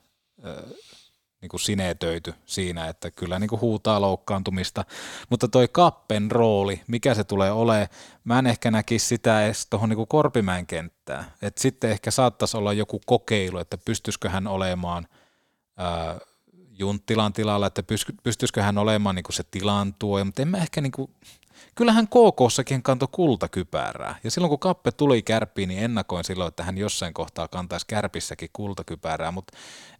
Niin kuin sinetöity siinä, että kyllä niin kuin huutaa loukkaantumista. Mutta toi Kappen rooli, mikä se tulee olemaan, mä en ehkä näkisi sitä edes tuohon niin Korpimäen kenttään. Et sitten ehkä saattaisi olla joku kokeilu, että hän olemaan ää, Junttilan tilalla, että hän olemaan niin kuin se tilantuoja, mutta en mä ehkä... Niin kuin Kyllähän kk kanto kantoi kultakypärää. Ja silloin kun Kappe tuli kärppiin, niin ennakoin silloin, että hän jossain kohtaa kantaisi kärpissäkin kultakypärää. Mutta